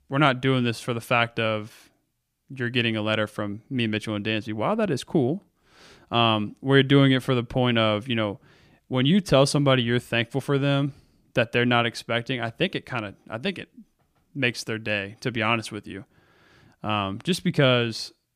we're not doing this for the fact of you're getting a letter from me, Mitchell, and Dan's. And you, wow, that is cool. Um, we're doing it for the point of you know, when you tell somebody you're thankful for them that they're not expecting. I think it kind of, I think it makes their day to be honest with you um, just because